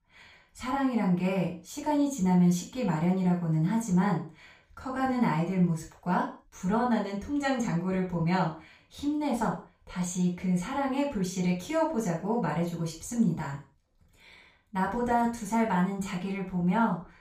사랑이란 게 시간이 지나면 쉽기 마련이라고는 하지만 커가는 아이들 모습과 불어나는 통장 잔고를 보며 힘내서 다시 그 사랑의 불씨를 키워보자고 말해주고 싶습니다. 나보다 두살 많은 자기를 보며